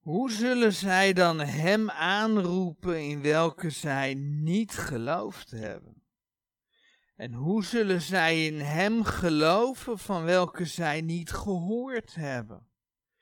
Hoe zullen zij dan hem aanroepen in welke zij niet geloofd hebben? En hoe zullen zij in hem geloven van welke zij niet gehoord hebben?